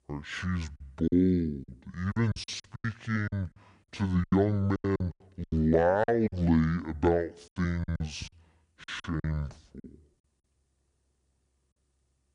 Right, she's bold, even speaking to the young man loudly about things shameful.